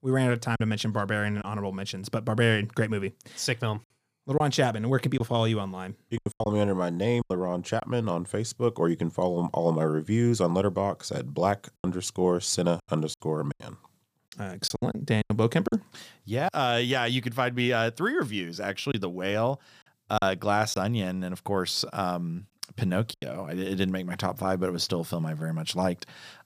we ran out of time to mention Barbarian and Honorable Mentions, but Barbarian, great movie. Sick film. LeBron Chapman, where can people follow you online? You can follow me under my name, Leron Chapman, on Facebook, or you can follow all of my reviews on Letterboxd at Black Underscore Cinema Underscore Man. Uh, excellent, Daniel Bokemper Yeah, uh, yeah. You can find me uh, three reviews, actually: The Whale, uh, Glass Onion, and of course, um Pinocchio. It didn't make my top five, but it was still a film I very much liked.